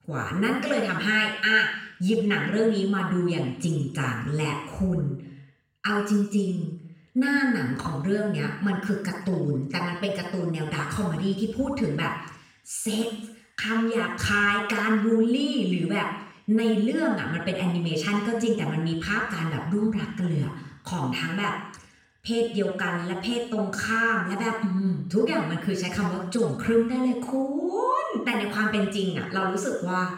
กว่านั่นก็เลยทําให้อ่ะหยิบหนังเรื่องนี้มาดูอย่างจริงจังและคุณเอาจริงๆหน้าหนังของเรื่องเนี้ยมันคือการ์ตูนแต่มันเป็นการ์ตูนแนวดาร์คคอมเดี้ที่พูดถึงแบบเซ็กซ์คำหยาบคายการบูลลี่หรือแบบในเรื่องอะ่ะมันเป็นแอนิเมชั่นก็จริงแต่มันมีภาพการแบบร่วมรักกันเลอือของทั้งแบบเพศเดียวกันและเพศตรงข้ามและแบบอทุกอย่างมันคือใช้คําว่าจ่งครึมได้เลยคุณแต่ในความเป็นจริงอ่ะเรารู้สึกว่า